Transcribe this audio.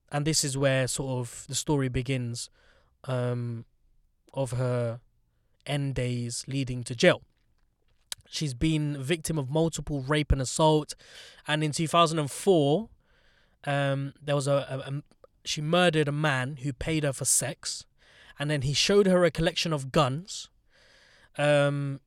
and this is where sort of the story begins, um, of her end days leading to jail. She's been victim of multiple rape and assault, and in two thousand and four, um, there was a, a, a she murdered a man who paid her for sex, and then he showed her a collection of guns, um,